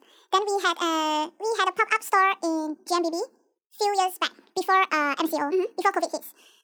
Then we had a we had a pop up store in GMBB, few years back before uh, MCO mm-hmm. before COVID hits.